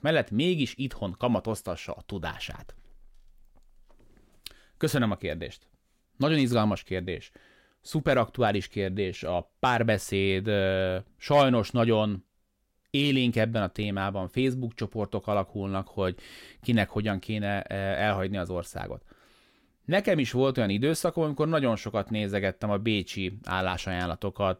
mellett mégis itthon kamatoztassa a tudását? Köszönöm a kérdést. Nagyon izgalmas kérdés. Super aktuális kérdés a párbeszéd. Sajnos nagyon élénk ebben a témában. Facebook csoportok alakulnak, hogy kinek hogyan kéne elhagyni az országot. Nekem is volt olyan időszakom, amikor nagyon sokat nézegettem a bécsi